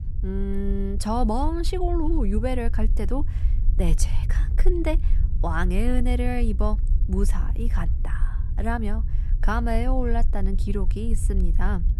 음, 저먼 시골로 유배를 갈 때도, 내재가 네, 큰데 왕의 은혜를 입어 무사히 간다. 라며 감에 올랐다는 기록이 있습니다.